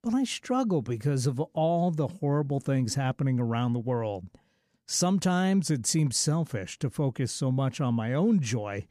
but I struggle because of all the horrible things happening around the world. Sometimes it seems selfish to focus so much on my own joy